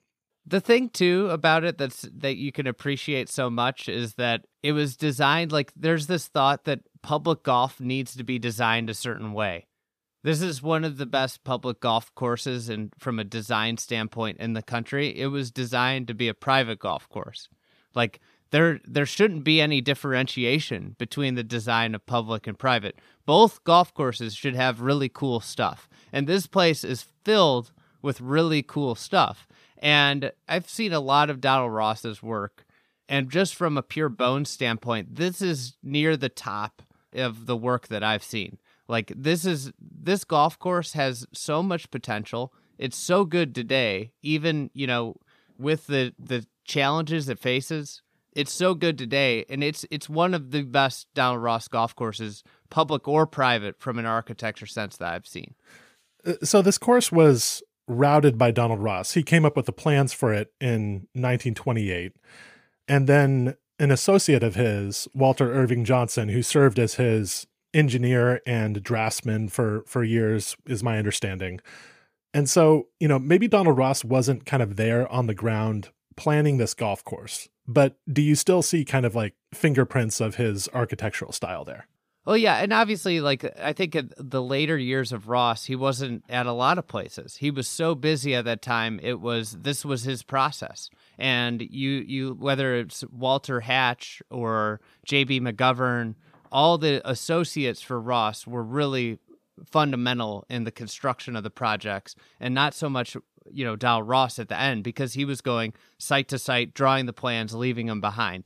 The thing, too, about it that's, that you can appreciate so much is that it was designed like there's this thought that public golf needs to be designed a certain way. This is one of the best public golf courses, and from a design standpoint in the country, it was designed to be a private golf course. Like, there, there shouldn't be any differentiation between the design of public and private. Both golf courses should have really cool stuff, and this place is filled with really cool stuff. And I've seen a lot of Donald Ross's work, and just from a pure bone standpoint, this is near the top of the work that I've seen. Like this is this golf course has so much potential. It's so good today even, you know, with the the challenges it faces. It's so good today and it's it's one of the best Donald Ross golf courses, public or private from an architecture sense that I've seen. So this course was routed by Donald Ross. He came up with the plans for it in 1928. And then an associate of his, Walter Irving Johnson, who served as his Engineer and draftsman for for years is my understanding, and so you know maybe Donald Ross wasn't kind of there on the ground planning this golf course, but do you still see kind of like fingerprints of his architectural style there? Well, yeah, and obviously, like I think in the later years of Ross, he wasn't at a lot of places. He was so busy at that time. It was this was his process, and you you whether it's Walter Hatch or J.B. McGovern. All the associates for Ross were really fundamental in the construction of the projects, and not so much you know, Dal Ross at the end, because he was going site to site, drawing the plans, leaving them behind.